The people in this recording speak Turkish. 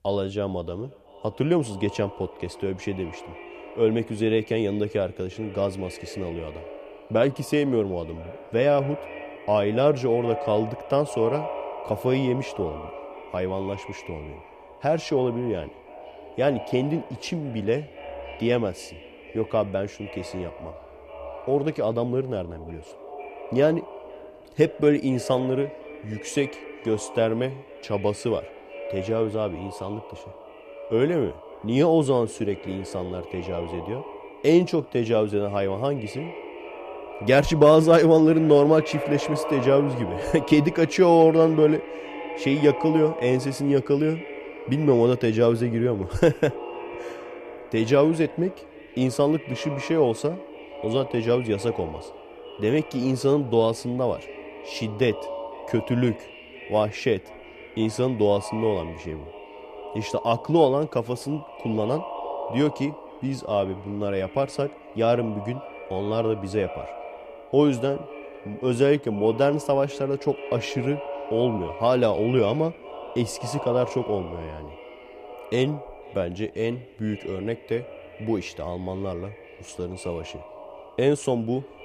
alacağım adamı. Hatırlıyor musunuz geçen podcast'te öyle bir şey demiştim. Ölmek üzereyken yanındaki arkadaşının gaz maskesini alıyor adam. Belki sevmiyorum o adam. Veyahut aylarca orada kaldıktan sonra kafayı yemiş de olabilir. Hayvanlaşmış da olabilir. Her şey olabilir yani. Yani kendin için bile diyemezsin. Yok abi ben şunu kesin yapmam. Oradaki adamları nereden biliyorsun? Yani hep böyle insanları yüksek gösterme çabası var. Tecavüz abi insanlık dışı. Öyle mi? Niye o zaman sürekli insanlar tecavüz ediyor? En çok tecavüz eden hayvan hangisi? Gerçi bazı hayvanların normal çiftleşmesi tecavüz gibi. Kedi kaçıyor oradan böyle şeyi yakılıyor. Ensesini yakalıyor. Bilmem o da tecavüze giriyor mu? tecavüz etmek insanlık dışı bir şey olsa o zaman tecavüz yasak olmaz. Demek ki insanın doğasında var. Şiddet, kötülük, vahşet, İnsanın doğasında olan bir şey bu. İşte aklı olan kafasını kullanan diyor ki biz abi bunlara yaparsak yarın bir gün onlar da bize yapar. O yüzden özellikle modern savaşlarda çok aşırı olmuyor. Hala oluyor ama eskisi kadar çok olmuyor yani. En bence en büyük örnek de bu işte Almanlarla Rusların savaşı. En son bu